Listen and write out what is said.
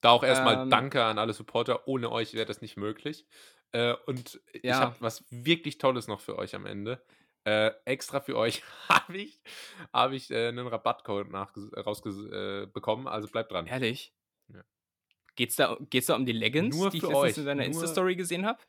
Da auch erstmal ähm, Danke an alle Supporter. Ohne euch wäre das nicht möglich. Äh, und ich ja. habe was wirklich Tolles noch für euch am Ende. Äh, extra für euch habe ich, hab ich äh, einen Rabattcode nachges- rausbekommen. Äh, also bleibt dran. Herrlich? Geht es da, geht's da um die Leggings, die ich in seiner Insta-Story gesehen habe?